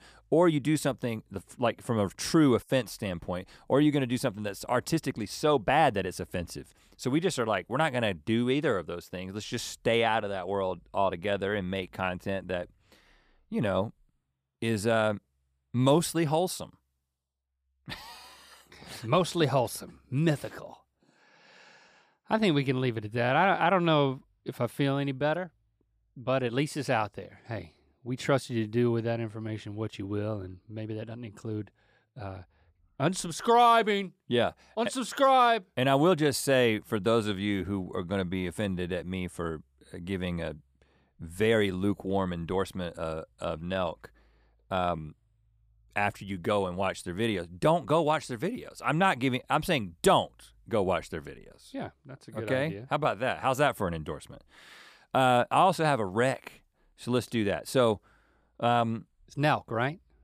or you do something like from a true offense standpoint, or you're going to do something that's artistically so bad that it's offensive. So we just are like, we're not going to do either of those things. Let's just stay out of that world altogether and make content that, you know, is uh, mostly wholesome. Mostly wholesome, mythical. I think we can leave it at that. I, I don't know if I feel any better, but at least it's out there. Hey, we trust you to do with that information what you will. And maybe that doesn't include uh, unsubscribing. Yeah. Unsubscribe. And I will just say, for those of you who are going to be offended at me for giving a very lukewarm endorsement of, of Nelk, um, after you go and watch their videos. Don't go watch their videos. I'm not giving, I'm saying don't go watch their videos. Yeah, that's a good okay? idea. Okay, how about that? How's that for an endorsement? Uh, I also have a rec, so let's do that. So, um, it's Nelk, right?